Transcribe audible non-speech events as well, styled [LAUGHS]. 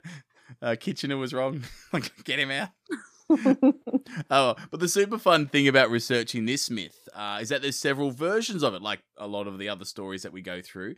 [LAUGHS] uh, Kitchener was wrong. Like, [LAUGHS] get him out. [LAUGHS] [LAUGHS] [LAUGHS] oh. But the super fun thing about researching this myth, uh, is that there's several versions of it like a lot of the other stories that we go through.